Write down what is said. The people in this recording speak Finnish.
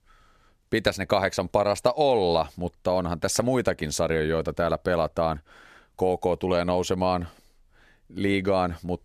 pitäisi ne kahdeksan parasta olla, mutta onhan tässä muitakin sarjoja, joita täällä pelataan. KK tulee nousemaan liigaan,